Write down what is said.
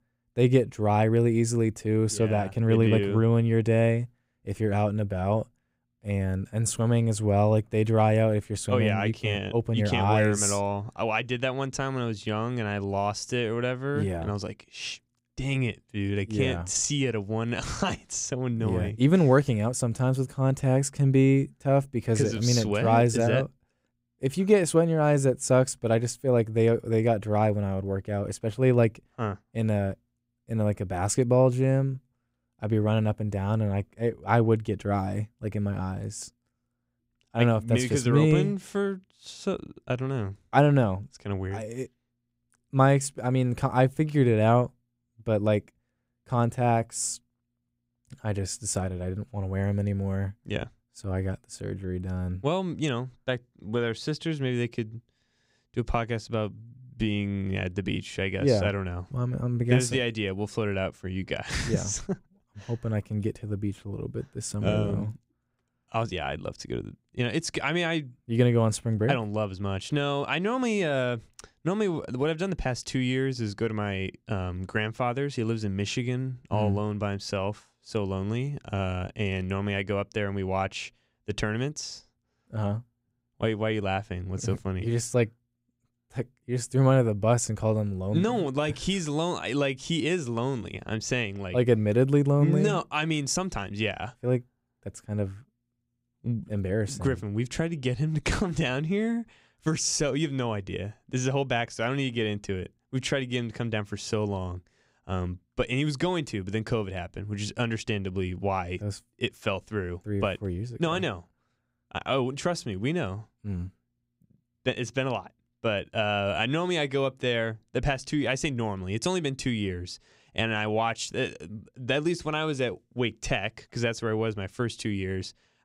They get dry really easily too, so yeah, that can really like ruin your day if you're out and about, and and swimming as well. Like they dry out if you're swimming. Oh yeah, I can't open You your can't eyes. wear them at all. Oh, I did that one time when I was young and I lost it or whatever. Yeah, and I was like, shh. Dang it, dude! I can't yeah. see out of one eye. It's so annoying. Yeah. Even working out sometimes with contacts can be tough because it I mean sweat. it dries Is out. That? If you get sweat in your eyes, that sucks. But I just feel like they they got dry when I would work out, especially like huh. in a in a like a basketball gym. I'd be running up and down, and I it, I would get dry like in my eyes. I like, don't know if that's maybe just they're me. open For so, I don't know. I don't know. It's kind of weird. I it, My I mean I figured it out but like contacts i just decided i didn't want to wear them anymore yeah so i got the surgery done well you know back with our sisters maybe they could do a podcast about being at the beach i guess yeah. i don't know well, I'm, I'm that's the idea we'll float it out for you guys yeah i'm hoping i can get to the beach a little bit this summer um, though. Oh yeah, I'd love to go to the, you know, it's, I mean, I, you're going to go on spring break. I don't love as much. No, I normally, uh, normally what I've done the past two years is go to my, um, grandfathers. He lives in Michigan all mm-hmm. alone by himself. So lonely. Uh, and normally I go up there and we watch the tournaments. Uh huh. Why Why are you laughing? What's you're, so funny? You just like, like, you just threw him out of the bus and called him lonely. No, like he's lonely. Like he is lonely. I'm saying like. Like admittedly lonely. No, I mean, sometimes. Yeah. I feel like that's kind of embarrassing. Griffin, we've tried to get him to come down here for so you have no idea. This is a whole back backstory. I don't need to get into it. We've tried to get him to come down for so long. Um, but and he was going to, but then COVID happened, which is understandably why it fell through three but or four years ago. No, I know. I, oh trust me, we know. Mm. It's been a lot. But uh I normally I go up there the past two I say normally. It's only been two years and I watched uh, at least when I was at Wake Tech, because that's where I was my first two years